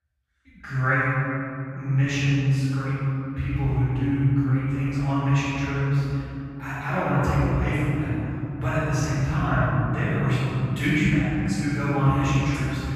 great missions great people who do great things on mission trips. I, I don't want to take away from that. But at the same time, there are some douchebags who go on Big mission trips